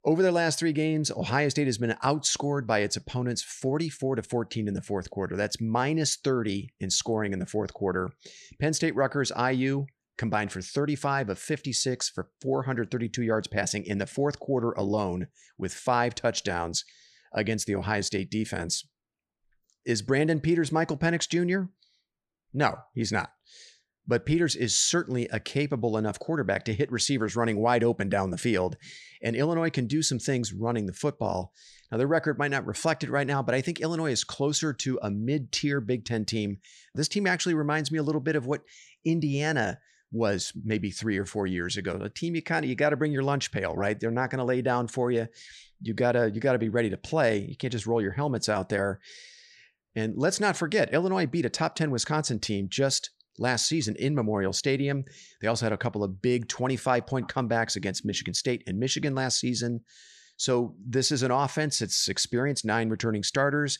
Over the last three games, Ohio State has been outscored by its opponents 44 to 14 in the fourth quarter. That's minus 30 in scoring in the fourth quarter. Penn State, Rutgers, IU combined for 35 of 56 for 432 yards passing in the fourth quarter alone, with five touchdowns against the Ohio State defense. Is Brandon Peters Michael Penix Jr.? No, he's not but Peters is certainly a capable enough quarterback to hit receivers running wide open down the field and Illinois can do some things running the football. Now their record might not reflect it right now, but I think Illinois is closer to a mid-tier Big 10 team. This team actually reminds me a little bit of what Indiana was maybe 3 or 4 years ago. A team you kind of you got to bring your lunch pail, right? They're not going to lay down for you. You got to you got to be ready to play. You can't just roll your helmets out there. And let's not forget Illinois beat a top 10 Wisconsin team just Last season in Memorial Stadium. They also had a couple of big 25-point comebacks against Michigan State and Michigan last season. So this is an offense. It's experienced, nine returning starters.